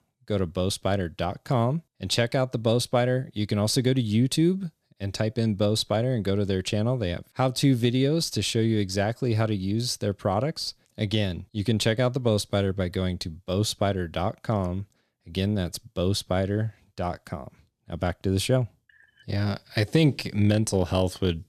go to bowspider.com and check out the Bow Spider. You can also go to YouTube and type in Bow Spider and go to their channel. They have how to videos to show you exactly how to use their products. Again, you can check out the Bow Spider by going to bowspider.com. Again, that's bowspider.com. Now back to the show. Yeah, I think mental health would